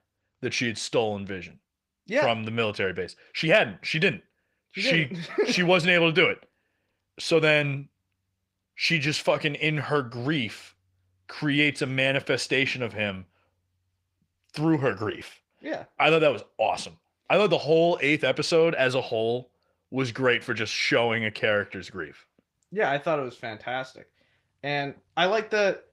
that she had stolen Vision yeah. from the military base. She hadn't. She didn't. She didn't. She, she wasn't able to do it. So then, she just fucking in her grief creates a manifestation of him through her grief. Yeah, I thought that was awesome. I thought the whole eighth episode, as a whole, was great for just showing a character's grief. Yeah, I thought it was fantastic, and I like the,